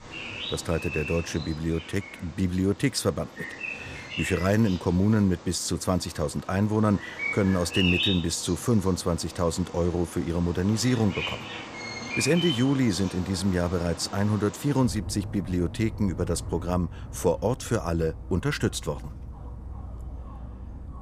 Das teilte der Deutsche Bibliothek- Bibliotheksverband mit. Büchereien in Kommunen mit bis zu 20.000 Einwohnern können aus den Mitteln bis zu 25.000 Euro für ihre Modernisierung bekommen. Bis Ende Juli sind in diesem Jahr bereits 174 Bibliotheken über das Programm Vor Ort für alle unterstützt worden.